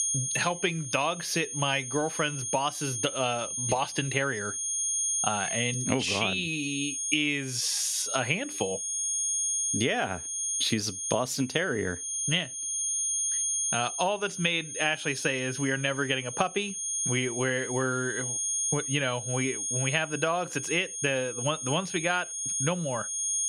helping dog sit my girlfriend's boss's uh Boston Terrier. Uh, and oh, she God. is a handful. Yeah, she's a Boston Terrier. Yeah. Uh, all that's made Ashley say is, "We are never getting a puppy. We, we're, we're, we're you know, we when we have the dogs, it's it the the, one, the ones we got. No more.